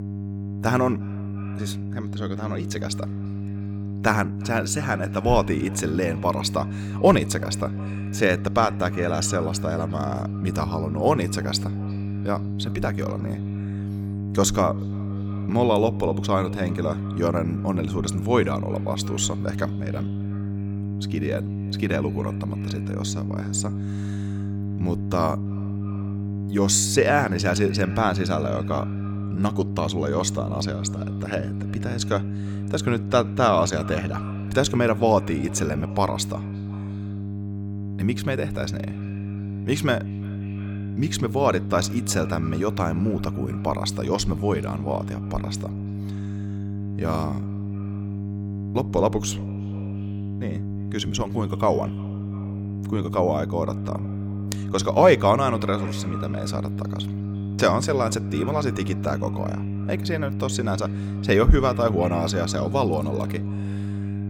tähän on, siis tähän on itsekästä. Tämähän, sehän, sehän, että vaatii itselleen parasta, on itsekästä. Se, että päättääkin elää sellaista elämää, mitä on halunnut, on itsekästä. Ja se pitääkin olla niin. Koska me ollaan loppujen lopuksi ainut henkilö, joiden onnellisuudesta me voidaan olla vastuussa. Ehkä meidän skidien, skideen lukunottamatta sitten jossain vaiheessa. Mutta jos se ääni sen pään sisällä, joka nakuttaa sulle jostain asiasta, että hei, että pitäisikö, pitäisikö nyt tämä asia tehdä? Pitäisikö meidän vaatii itsellemme parasta? Ja miksi me ei tehtäisi ne? Niin? Miksi me, miksi me vaadittaisi itseltämme jotain muuta kuin parasta, jos me voidaan vaatia parasta? Ja loppujen lopuksi. Niin, kysymys on kuinka kauan. Kuinka kauan aikoo odottaa? Koska aika on ainut resurssi, mitä me ei saada takaisin. Se on sellainen, että se tiimalasi tikittää koko ajan. Eikä siinä nyt ole sinänsä, se ei ole hyvä tai huono asia, se on vaan luonnollakin.